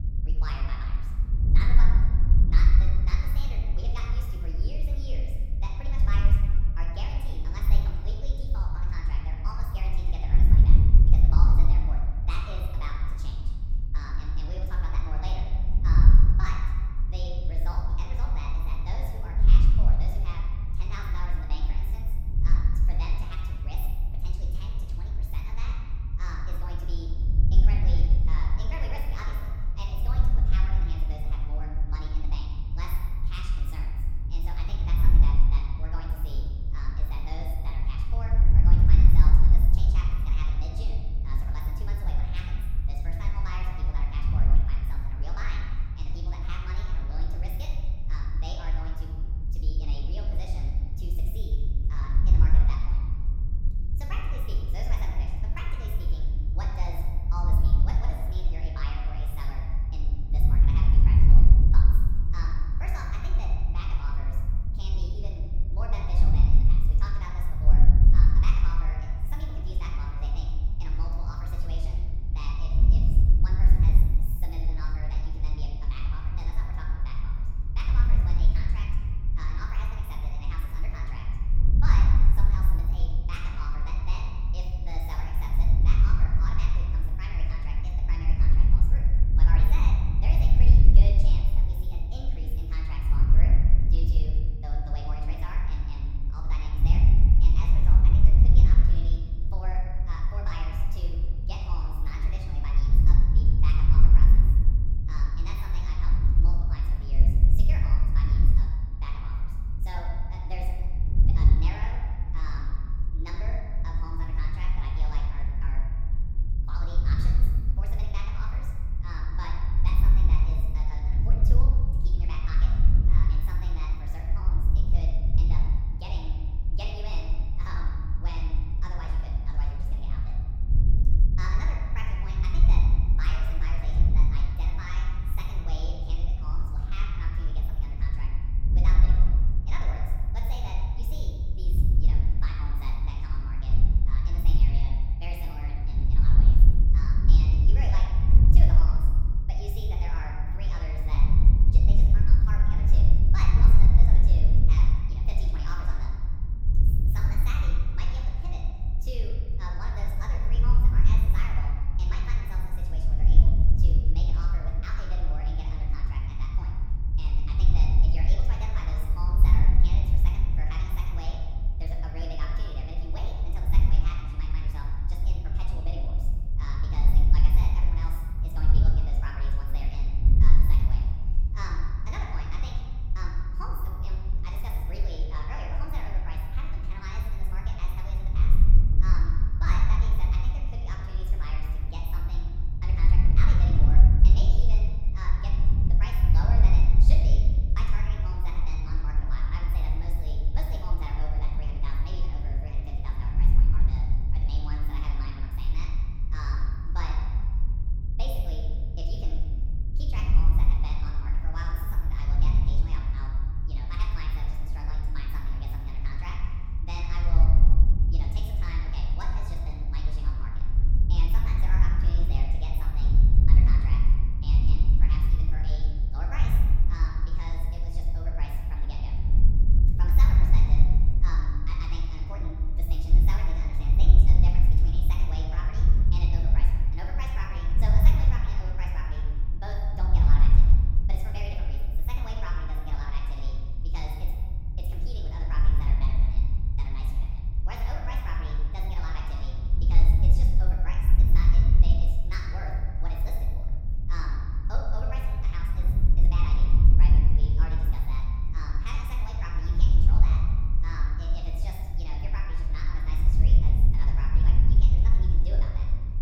Required by buyers, non-refundable, not the not the standard we have gotten used to for years and years. That pretty much buyers are guaranteed, unless they completely default on a contract, they're almost guaranteed to get their earnest money back because the ball is in their court. That is about to change, um, and and we will talk about that more later. Um, but the result the end result of that is that those who are cash poor those who have $10000 in the bank for instance um, t- for them to have to risk potentially 10 to 20% of that um, is going to be incredibly uh, incredibly risky obviously and it's going to put power in the hands of those that have more money in the bank less cash concerns and so i think that that's something that that we're going to see um, is that those that are cash poor are going to find themselves when this change happens is going to happen in mid June, uh, so we're less than two months away when it happens. Those first time home buyers or people that are cash poor are going to find themselves in a real bind, and the people that have money and are willing to risk it, um, they are going to to be in a real position to succeed uh, in the market at that point. So practically speaking, so those are my seven predictions, but practically speaking. What does all this mean? What, what does this mean if you're a buyer or a seller in this market? I have a few practical thoughts. Um, first off, I think that backup offers can be even more beneficial than in the past. We've talked about this before. Um, a backup offer. It, some people confuse backup offers. They think in a multiple offer situation that if if one person has Submitted an offer that you can then be a, a backup offer. No, that's not what we're talking about with backup offers. Backup offer is when a contract, uh, an offer has been accepted and a house is under contract, but someone else submits a backup offer that then, if the seller accepts it, that offer automatically becomes the primary contract if the primary contract falls through. Well, I've already said there is a pretty good chance that we see an increase in contracts falling through due to the, the way mortgage rates are and, and all the dynamics there. and as a result, I think there could be an opportunity for uh, for buyers to get homes non-traditionally by means of the backup offer process. Um, and that's something I've helped multiple clients over the years secure homes by means of backup offers. So uh, there's a, a narrow um, number of homes under contract that I feel like are are quality options for submitting backup offers, um, but that's something that is a, a, an important tool to keep in your back pocket, uh, and something that for certain homes it could end up getting getting you in um, when otherwise you couldn't. Otherwise, you're just going to get outbid. Uh, another practical point, I think that. Buyers and buyers agent that identify second wave candidate homes will have an opportunity to get something under contract without a bidding war. In other words, let's say that you see these, you know, five homes that that come on the market uh, in the same area, very similar in in, in a lot of ways. Um, and you really like two of the homes, but you see that there are three others that they just aren't on par with the other two. But you also know that those other two have, you know 15, 20 offers on them. S- someone that's savvy might be able to pivot to uh, one of those other three homes that aren't as desirable and might find themselves in a situation where they're able to make an offer without a bidding war and get it under contract at that point. And I think that if you're able to identify those homes that are candidates for second for having a second wave, there's a really big opportunity there. But if you wait until the second wave happens, you might find yourself just in perpetual bidding wars uh, because, like I said, everyone else is going to be looking at those properties once they are in uh, the second wave. Um, another point I think um, homes, and I discussed this briefly uh, earlier, but homes that are overpriced haven't been penalized in this market as heavily as in the past. Um, but that being said, I think there could be opportunities for buyers to get something under contract without a bidding war, and maybe even uh, get the price lower than it should be by targeting homes that have been on the market a while. And I would say that's mostly mostly homes that are over that three hundred thousand, maybe even over three hundred fifty thousand dollar price point are the are the main ones that I have in mind when I'm saying that. Um, but basically if you can keep track of homes that have been on the market for a while and this is something that i look at occasionally I'll, I'll you know if i have clients that have just been struggling to find something or get something under contract then i will you know take some time okay what has just been languishing on the market and sometimes there are opportunities there to get something under contract and and perhaps even for a lower price um, because it was just overpriced from the get go. From a seller perspective, um, I, I think an important distinction that sellers need to understand is they need to know the difference between a second wave property and an overpriced one. An overpriced property, so a second wave property and an overpriced property both don't get a lot of activity, but it's for very different reasons. The second wave property doesn't get a lot of activity because it's, it's competing with other properties that are better than it. That are nicer than it, whereas an overpriced property doesn't get a lot of activity because it's just overpriced. It's not it they it's not worth what it's listed for. Um, overpricing a house is is a bad idea, right? we we already discussed that. Um, having a second wave property, you can't control that. Um, if it's just you know if your property is just not on as nice of a street as another property, like you can't. There's nothing you can do about that.